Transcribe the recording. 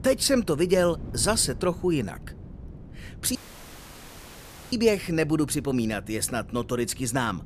Teď jsem to viděl zase trochu jinak. Příběh nebudu připomínat, je snad notoricky znám.